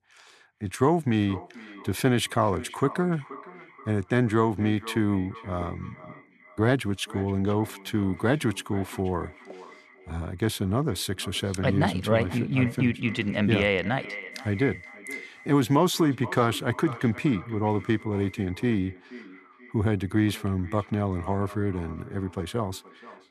it drove me to finish college quicker, and it then drove me to um, graduate school and go f- to graduate school for, uh, I guess, another six or seven at years. At night, right? F- you, you, you did an MBA yeah, at night. I did. It was mostly because I couldn't compete with all the people at AT&T who had degrees from Bucknell and Harvard and every place else